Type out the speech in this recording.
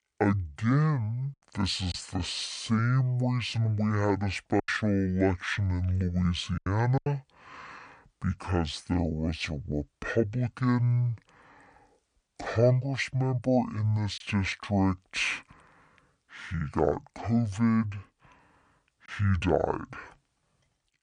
Again, this is the same reason we had a special election in Louisiana because there was a Republican congress member in this district. He got COVID, he died.